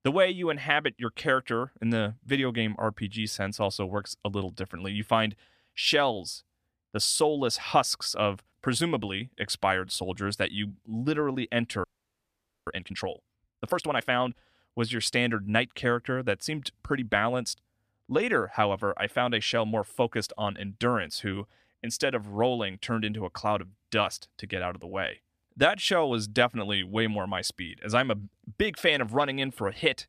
The way you inhabit your character in the video game RPG sense also works a little differently. You find shells, the soulless husks of presumably expired soldiers that you literally enter and control. The first one I found was your standard knight character that seemed pretty balanced. Later, however, I found a shell more focused on endurance, who Instead of rolling, turned into a cloud of dust to get out of the way. That shell was definitely way more my speed, as I'm a big fan of running in for a hit